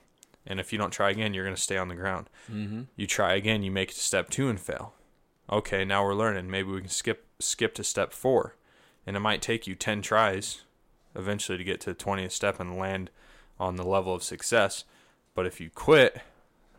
and if you don't try again, you're gonna stay on the ground. Mm-hmm. You try again, you make it to step two and fail. Okay, now we're learning. Maybe we can skip skip to step four, and it might take you ten tries, eventually to get to the twentieth step and land on the level of success. But if you quit,